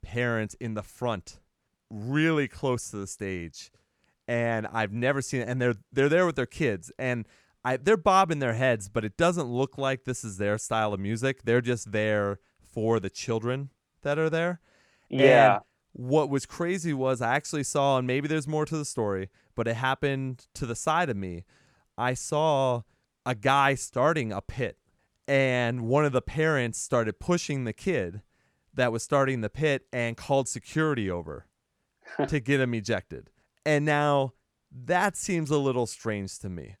parents in the front, really close to the stage, and i've never seen it and they're they're there with their kids, and I, they're bobbing their heads, but it doesn't look like this is their style of music they're just there for the children that are there. yeah, and what was crazy was I actually saw and maybe there's more to the story, but it happened to the side of me. I saw a guy starting a pit and one of the parents started pushing the kid that was starting the pit and called security over huh. to get him ejected. And now that seems a little strange to me.